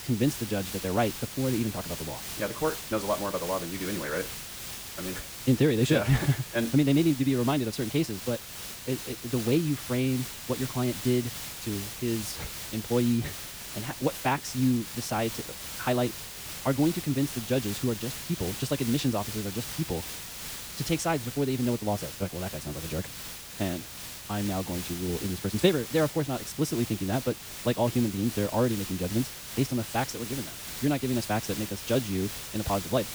convince the judge that they're right before they even talk about the law. Yeah, the court knows a lot more about the law than you do anyway, right? I mean, in theory, they should. Yeah. and I mean, they may need to be reminded of certain cases, but it, it, the way you frame what your client did to his employee and ha- what facts you decide to. Highlight are going to convince the judges who are just people, just like admissions officers are just people, to take sides before they even know what the law says. They're like, well, that guy sounds like a jerk. And I'm now going to rule in this person's favor. They're, of course, not explicitly thinking that, but like all human beings, they're already making judgments based on the facts that were given them. You're not giving us facts that make us judge you. In a positive light,